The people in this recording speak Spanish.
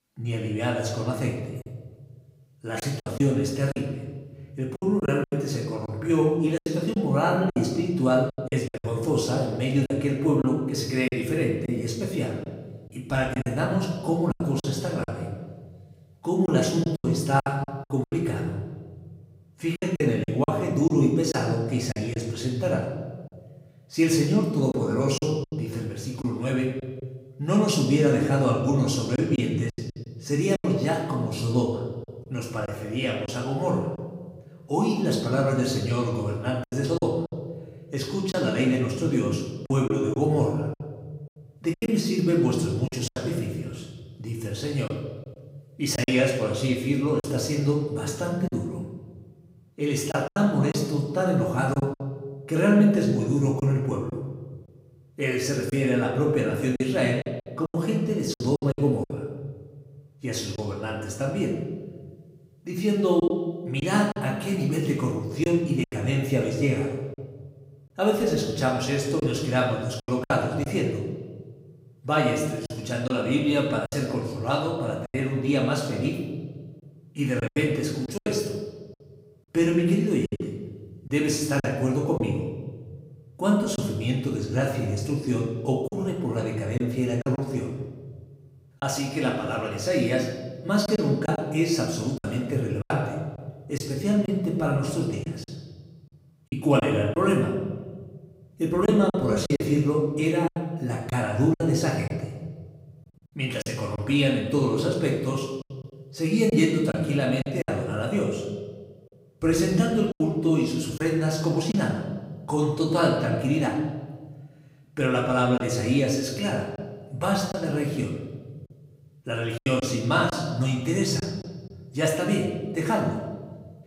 ni aliviadas con aceite. La situación es terrible. El pueblo realmente se corrompió y la situación moral y espiritual es vergonzosa en medio de aquel pueblo que se cree diferente y especial. Y para que entendamos cómo la cosa está grave, cómo el asunto está complicado, Fíjate en el lenguaje duro y pesado que Isaías presentará. Si el Señor Todopoderoso, dice el versículo 9, no nos hubiera dejado algunos sobrevivientes, seríamos ya como Sodoma, nos pareceríamos a Gomorra. Oíd las palabras del Señor, gobernantes de Sodoma. Escucha la ley de nuestro Dios, pueblo de Gomorra. ¿De qué me sirven vuestros muchos sacrificios? dice el Señor. Isaías, por así decirlo, está siendo bastante duro. Él está tan molesto, tan enojado, que realmente es muy duro con el pueblo. Él se refiere a la propia nación de Israel como gente de Sodoma y Gomorra, y a sus gobernantes también, diciendo, mirad a qué nivel de corrupción y decadencia habéis llegado. A veces escuchamos esto y nos quedamos descolocados diciendo, vaya, estoy escuchando la Biblia para ser consolado, para tener un día más feliz. Y de repente escucho esto. Pero mi querido oyente, debes estar de acuerdo conmigo. ¿Cuánto sufrimiento, desgracia y destrucción ocurre por la decadencia y la corrupción? Así que la palabra de Isaías, más que nunca, es absolutamente relevante, especialmente para nuestros días. ¿Y cuál era el problema? El problema, por así decirlo, era la caradura de esa gente. Mientras se corrompían en todos los aspectos, seguían yendo tranquilamente a adorar a Dios. Presentando el culto y sus ofrendas como si nada, con total tranquilidad. Pero la palabra de Isaías es clara: basta de religión. La religión, sin más, no interesa. Ya está bien, dejadlo.